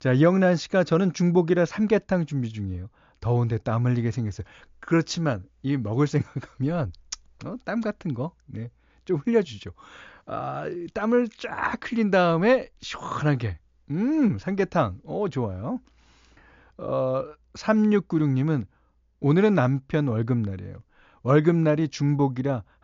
자, 이영란 씨가, 저는 중복이라 삼계탕 준비 중이에요. 더운데 땀 흘리게 생겼어요. 그렇지만, 이 먹을 생각하면, 어, 땀 같은 거, 네, 좀 흘려주죠. 아, 땀을 쫙 흘린 다음에, 시원하게. 음, 삼계탕. 어, 좋아요. 어, 3696 님은 오늘은 남편 월급날이에요. 월급날이 중복이라